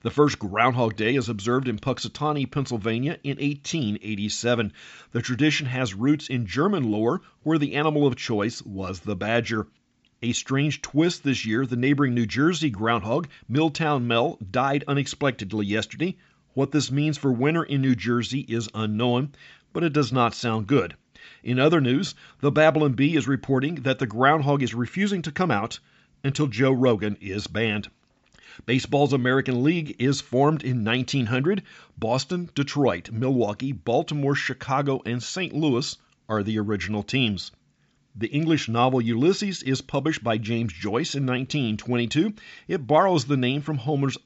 The first Groundhog Day is observed in Puxitani, Pennsylvania in 1887. The tradition has roots in German lore where the animal of choice was the badger. A strange twist this year the neighboring New Jersey groundhog, Milltown Mel, died unexpectedly yesterday. What this means for winter in New Jersey is unknown, but it does not sound good. In other news, the Babylon Bee is reporting that the groundhog is refusing to come out until Joe Rogan is banned. Baseball's American League is formed in 1900. Boston, Detroit, Milwaukee, Baltimore, Chicago, and St. Louis are the original teams. The English novel Ulysses is published by James Joyce in 1922. It borrows the name from Homer's